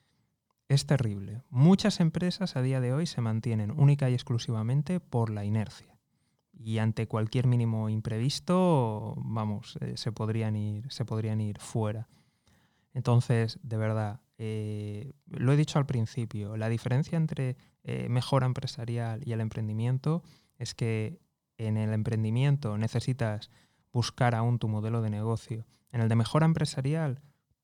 es terrible. Muchas empresas a día de hoy se mantienen única y exclusivamente por la inercia. Y ante cualquier mínimo imprevisto, vamos, eh, se, podrían ir, se podrían ir fuera. Entonces, de verdad, eh, lo he dicho al principio, la diferencia entre eh, mejora empresarial y el emprendimiento es que en el emprendimiento necesitas buscar aún tu modelo de negocio. En el de mejor empresarial,